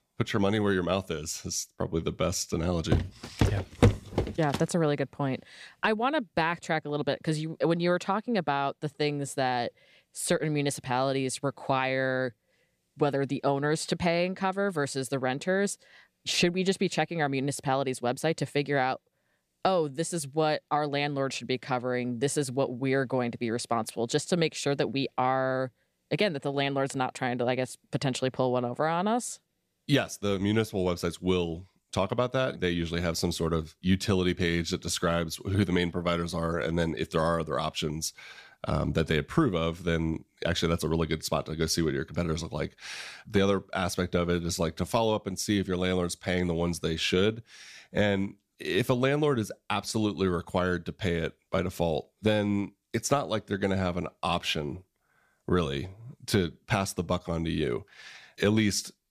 Put your money where your mouth is is probably the best analogy. Yeah, yeah, that's a really good point. I want to backtrack a little bit because you, when you were talking about the things that certain municipalities require, whether the owners to pay and cover versus the renters, should we just be checking our municipalities' website to figure out? oh this is what our landlord should be covering this is what we're going to be responsible just to make sure that we are again that the landlord's not trying to i guess potentially pull one over on us yes the municipal websites will talk about that they usually have some sort of utility page that describes who the main providers are and then if there are other options um, that they approve of then actually that's a really good spot to go see what your competitors look like the other aspect of it is like to follow up and see if your landlord's paying the ones they should and if a landlord is absolutely required to pay it by default, then it's not like they're going to have an option, really, to pass the buck on to you, at least